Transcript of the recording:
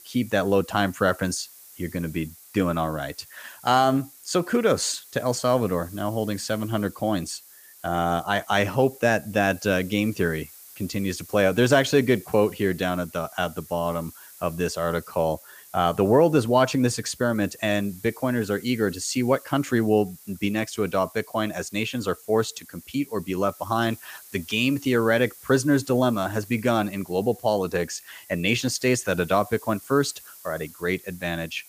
keep that low time preference, you're gonna be doing all right. Um, so kudos to El Salvador now holding 700 coins. Uh, I, I hope that that uh, game theory, continues to play out there's actually a good quote here down at the at the bottom of this article uh, the world is watching this experiment and bitcoiners are eager to see what country will be next to adopt Bitcoin as nations are forced to compete or be left behind the game theoretic prisoner's dilemma has begun in global politics and nation states that adopt Bitcoin first are at a great advantage